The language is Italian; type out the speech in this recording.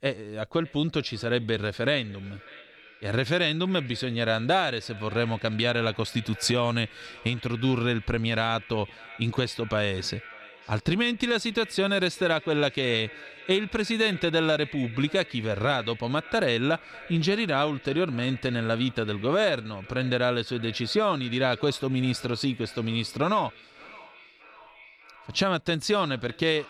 eh, a quel punto ci sarebbe il referendum. E al referendum bisognerà andare se vorremmo cambiare la Costituzione e introdurre il premierato in questo Paese. Altrimenti la situazione resterà quella che è e il Presidente della Repubblica, chi verrà dopo Mattarella, ingerirà ulteriormente nella vita del governo, prenderà le sue decisioni, dirà questo Ministro sì, questo Ministro no. Facciamo attenzione perché